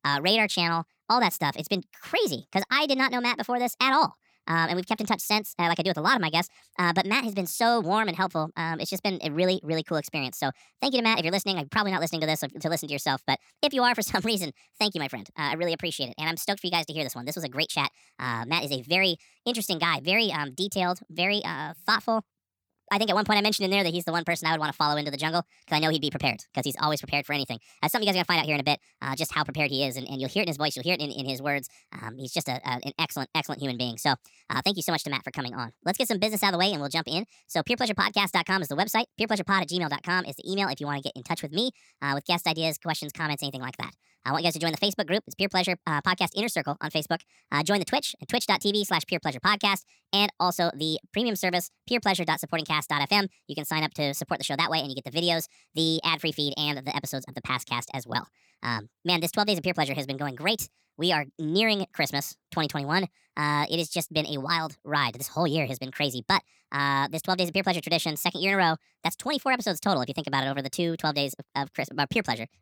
uh, rate our channel all that stuff it's been crazy because i did not know matt before this at all um, and we've kept in touch since uh, like i do with a lot of my guests uh, but Matt has been so warm and helpful. Um, it's just been a really, really cool experience. So, thank you to Matt. If you're listening, I'm probably not listening to this so to listen to yourself. But if you are for some reason, thank you, my friend. Uh, I really appreciate it. And I'm stoked for you guys to hear this one. This was a great chat. Uh, Matt is a very interesting guy, very um, detailed, very uh, thoughtful. I think at one point I mentioned in there that he's the one person I would want to follow into the jungle. Because I know he'd be prepared, because he's always prepared for anything. That's something you guys are going to find out here in a bit uh, just how prepared he is. And, and you'll hear it in his voice, you'll hear it in, in his words. Um, he's just a, a, an excellent, excellent human being. So uh, thank you so much to Matt for coming on. Let's get some business out of the way and we'll jump in. So, purepleasurepodcast.com is the website, purepleasurepod at gmail.com is the email if you want to get in touch with me uh, with guest ideas, questions, comments, anything like that. I want you guys to join the Facebook group. It's Peer Pleasure uh, Podcast Inner Circle on Facebook. Uh, join the Twitch Twitch.tv/slash peer pleasure podcast and also the premium service peerpleasure.supportingcast.fm. You can sign up to support the show that way and you get the videos, the ad free feed, and the episodes of the past cast as well. Um, man, this 12 days of peer pleasure has been going great. We are nearing Christmas 2021. Uh, it has just been a wild ride. This whole year has been crazy, but uh, this 12 days of peer pleasure tradition, second year in a row, that's 24 episodes total if you think about it over the two 12 days of Chris or peer pleasure,